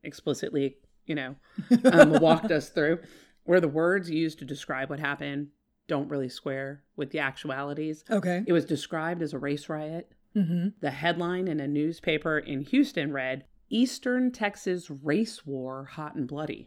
explicitly, you know, um, walked us through, where the words used to describe what happened. Don't really square with the actualities. Okay. It was described as a race riot. Mm-hmm. The headline in a newspaper in Houston read Eastern Texas Race War Hot and Bloody.